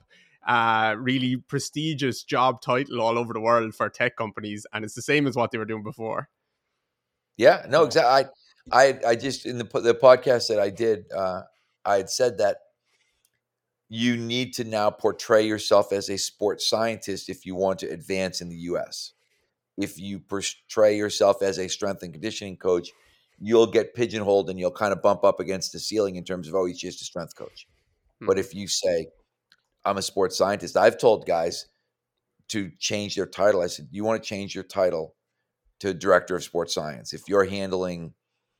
uh, really prestigious job title all over the world for tech companies, and it's the same as what they were doing before. Yeah, no, exactly. I, I, I just in the the podcast that I did, uh, I had said that you need to now portray yourself as a sports scientist if you want to advance in the U.S. If you portray yourself as a strength and conditioning coach. You'll get pigeonholed and you'll kind of bump up against the ceiling in terms of, oh, he's just a strength coach. Hmm. But if you say, I'm a sports scientist, I've told guys to change their title. I said, You want to change your title to director of sports science. If you're handling